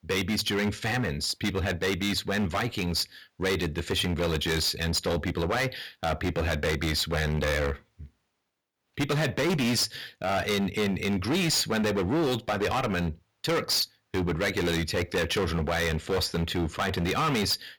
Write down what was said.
babies during famines. People had babies when Vikings raided the fishing villages and stole people away. Uh, people had babies when they're. People had babies uh, in, in, in Greece when they were ruled by the Ottoman Turks. Who would regularly take their children away and force them to fight in the armies